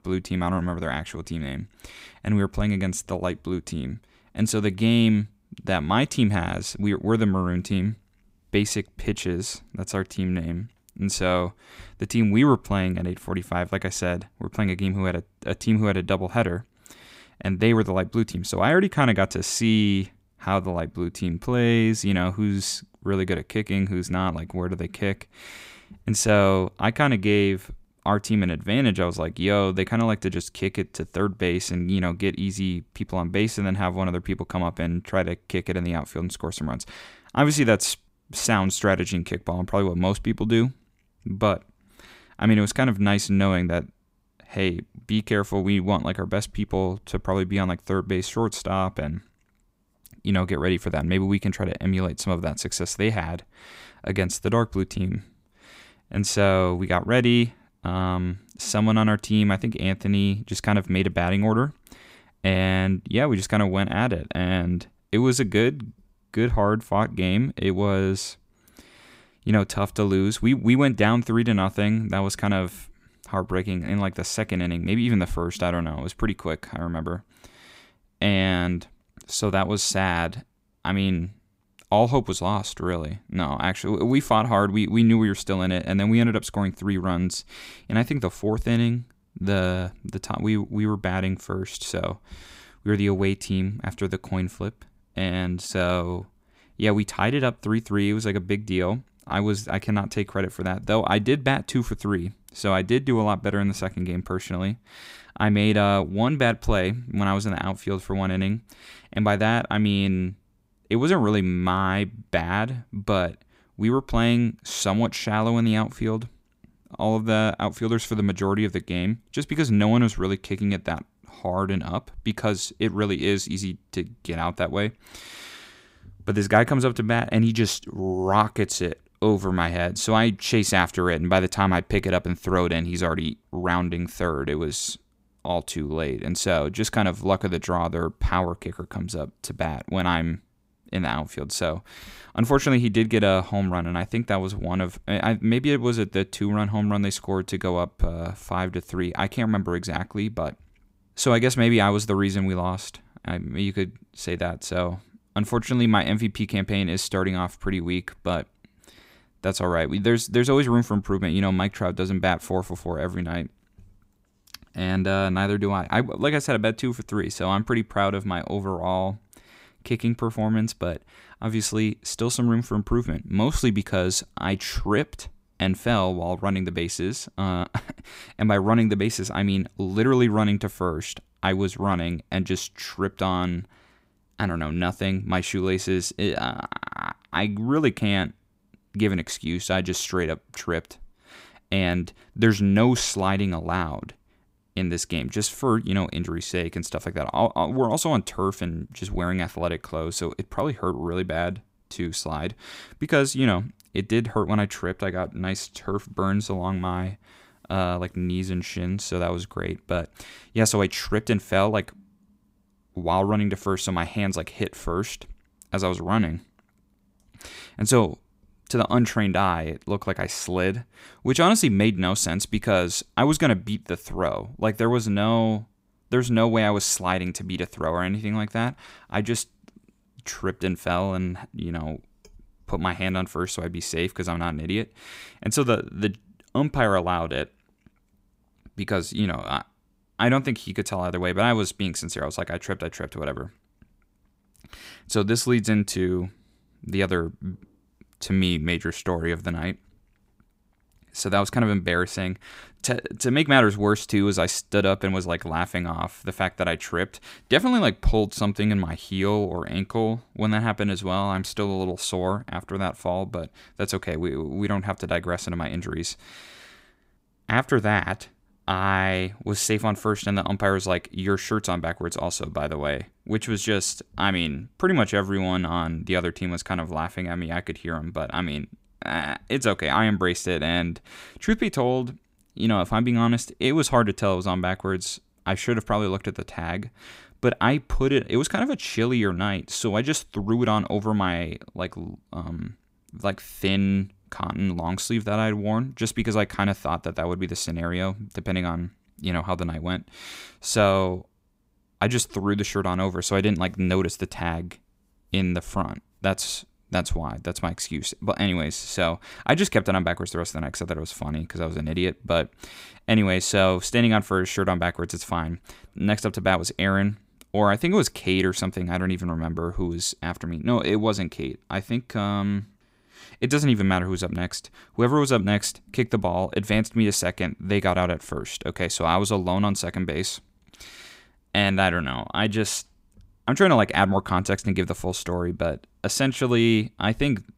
blue team. I don't remember their actual team name, and we were playing against the light blue team. And so the game that my team has, we we're, were the maroon team, basic pitches. That's our team name. And so the team we were playing at eight forty-five, like I said, we're playing a game who had a, a team who had a double header, and they were the light blue team. So I already kind of got to see how the light blue team plays. You know, who's really good at kicking, who's not. Like where do they kick? And so I kind of gave. Our team in advantage, I was like, yo, they kind of like to just kick it to third base and you know get easy people on base and then have one other people come up and try to kick it in the outfield and score some runs. Obviously, that's sound strategy and kickball, and probably what most people do. But I mean it was kind of nice knowing that, hey, be careful. We want like our best people to probably be on like third base shortstop and you know, get ready for that. Maybe we can try to emulate some of that success they had against the dark blue team. And so we got ready um someone on our team i think anthony just kind of made a batting order and yeah we just kind of went at it and it was a good good hard fought game it was you know tough to lose we we went down 3 to nothing that was kind of heartbreaking in like the second inning maybe even the first i don't know it was pretty quick i remember and so that was sad i mean all hope was lost, really. No, actually we fought hard. We, we knew we were still in it. And then we ended up scoring three runs. And I think the fourth inning, the the top we we were batting first, so we were the away team after the coin flip. And so yeah, we tied it up three three. It was like a big deal. I was I cannot take credit for that, though I did bat two for three. So I did do a lot better in the second game, personally. I made uh one bad play when I was in the outfield for one inning, and by that I mean it wasn't really my bad, but we were playing somewhat shallow in the outfield, all of the outfielders for the majority of the game, just because no one was really kicking it that hard and up, because it really is easy to get out that way. But this guy comes up to bat and he just rockets it over my head. So I chase after it. And by the time I pick it up and throw it in, he's already rounding third. It was all too late. And so just kind of luck of the draw, their power kicker comes up to bat when I'm in the outfield so unfortunately he did get a home run and i think that was one of I maybe it was at the two run home run they scored to go up uh, five to three i can't remember exactly but so i guess maybe i was the reason we lost I, you could say that so unfortunately my mvp campaign is starting off pretty weak but that's all right we, there's there's always room for improvement you know mike trout doesn't bat four for four every night and uh, neither do I. I like i said i bet two for three so i'm pretty proud of my overall Kicking performance, but obviously, still some room for improvement. Mostly because I tripped and fell while running the bases. Uh, and by running the bases, I mean literally running to first. I was running and just tripped on, I don't know, nothing, my shoelaces. It, uh, I really can't give an excuse. I just straight up tripped. And there's no sliding allowed. In this game, just for you know, injury sake and stuff like that. I'll, I'll, we're also on turf and just wearing athletic clothes, so it probably hurt really bad to slide, because you know it did hurt when I tripped. I got nice turf burns along my uh like knees and shins, so that was great. But yeah, so I tripped and fell like while running to first, so my hands like hit first as I was running, and so to the untrained eye it looked like i slid which honestly made no sense because i was going to beat the throw like there was no there's no way i was sliding to beat a throw or anything like that i just tripped and fell and you know put my hand on first so i'd be safe because i'm not an idiot and so the the umpire allowed it because you know i i don't think he could tell either way but i was being sincere i was like i tripped i tripped whatever so this leads into the other to me, major story of the night. So that was kind of embarrassing. To, to make matters worse, too, as I stood up and was like laughing off the fact that I tripped. Definitely like pulled something in my heel or ankle when that happened as well. I'm still a little sore after that fall, but that's okay. We, we don't have to digress into my injuries. After that, I was safe on first, and the umpire was like, "Your shirt's on backwards, also, by the way." Which was just—I mean, pretty much everyone on the other team was kind of laughing at me. I could hear them, but I mean, eh, it's okay. I embraced it, and truth be told, you know, if I'm being honest, it was hard to tell it was on backwards. I should have probably looked at the tag, but I put it. It was kind of a chillier night, so I just threw it on over my like, um, like thin cotton long sleeve that I'd worn just because I kind of thought that that would be the scenario depending on you know how the night went so I just threw the shirt on over so I didn't like notice the tag in the front that's that's why that's my excuse but anyways so I just kept it on backwards the rest of the night I that it was funny because I was an idiot but anyway so standing on for a shirt on backwards it's fine next up to bat was Aaron or I think it was Kate or something I don't even remember who was after me no it wasn't Kate I think um It doesn't even matter who's up next. Whoever was up next kicked the ball, advanced me to second. They got out at first. Okay, so I was alone on second base. And I don't know. I just, I'm trying to like add more context and give the full story. But essentially, I think